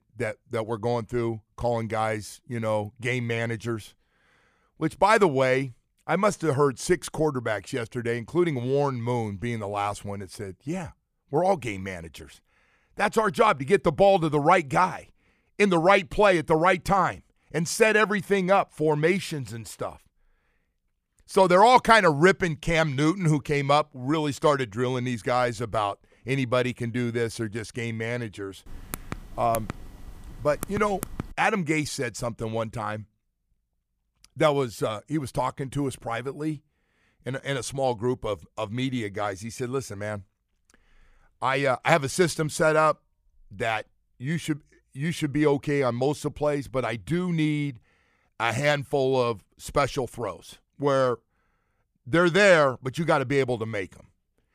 that that we're going through calling guys you know game managers, which by the way, I must have heard six quarterbacks yesterday, including Warren Moon being the last one that said, yeah, we're all game managers. That's our job to get the ball to the right guy. In the right play at the right time and set everything up, formations and stuff. So they're all kind of ripping Cam Newton, who came up, really started drilling these guys about anybody can do this or just game managers. Um, but, you know, Adam Gase said something one time that was, uh, he was talking to us privately in a, in a small group of, of media guys. He said, listen, man, I, uh, I have a system set up that you should. You should be okay on most of the plays, but I do need a handful of special throws where they're there, but you got to be able to make them.